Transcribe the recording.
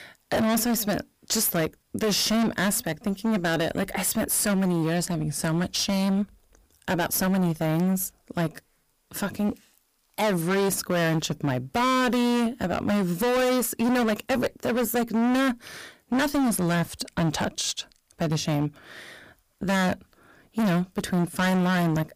And also, I spent just like the shame aspect thinking about it. Like, I spent so many years having so much shame about so many things, like fucking every square inch of my body, about my voice, you know, like every, there was like no, nothing was left untouched by the shame that, you know, between fine line, like,